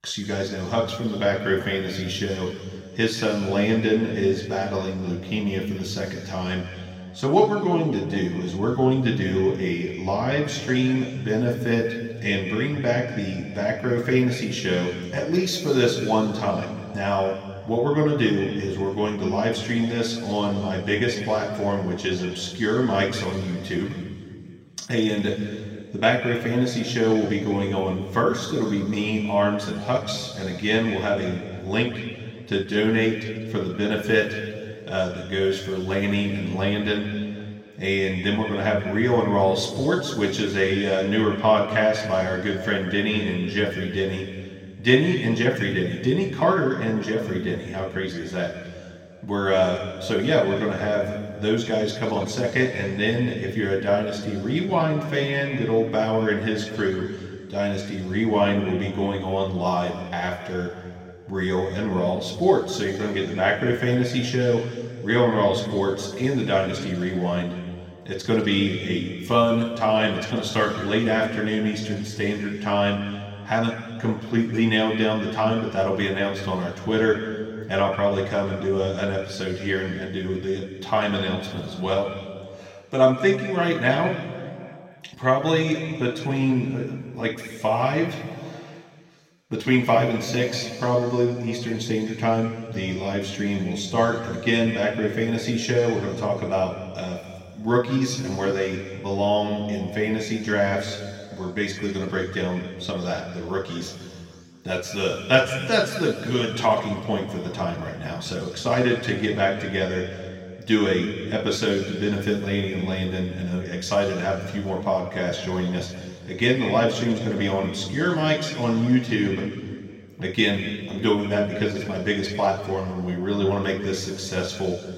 You guys know Hux from the Backrow Fantasy Show. His son, Landon, is battling leukemia for the second time. So what we're going to do is we're going to do a live stream benefit and bring back the Backrow Fantasy Show at least for this one time. Now what we're going to do is we're going to live stream this on my biggest platform, which is Obscure Mics on YouTube, and. The back row fantasy show will be going on first. It'll be me, Arms, and Hucks, And again, we'll have a link to donate for the benefit uh, that goes for Lanny and Landon. And then we're going to have Real and Raw Sports, which is a uh, newer podcast by our good friend Denny and Jeffrey Denny. Denny and Jeffrey Denny. Denny Carter and Jeffrey Denny. How crazy is that? We're uh so yeah, we're gonna have those guys come on second. And then if you're a dynasty rewind fan, good old Bauer and his crew, Dynasty Rewind will be going on live after Real and Raw Sports. So you're gonna get the back row fantasy show, real and raw sports, and the dynasty rewind. It's gonna be a fun time. It's gonna start late afternoon Eastern Standard Time. Haven't completely nailed down the time, but that'll be announced on our Twitter. And I'll probably come and do a, an episode here and, and do the time announcement as well. But I'm thinking right now, probably between like five, between five and six, probably Eastern Standard Time, the live stream will start. And again, Back Row Fantasy Show. We're going to talk about uh, rookies and where they belong in fantasy drafts. We're basically going to break down some of that, the rookies that's the that's that's the good talking point for the time right now so excited to get back together do a episode to benefit Laney and Landon and excited to have a few more podcasts joining us. Again the live stream is going to be on obscure mics on YouTube. Again I'm doing that because it's my biggest platform and we really want to make this successful